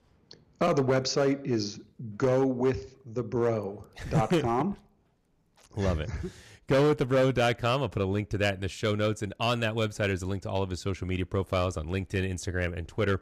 Oh, the website is Gowiththebro.com. com. love it. Gowiththebro.com. I'll put a link to that in the show notes, and on that website, there's a link to all of his social media profiles on LinkedIn, Instagram and Twitter.